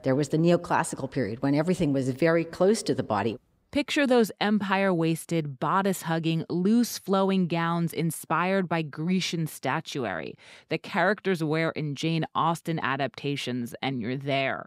there was the neoclassical period when everything was very close to the body. Picture those empire-waisted, bodice-hugging, loose-flowing gowns inspired by Grecian statuary that characters wear in Jane Austen adaptations, and you're there.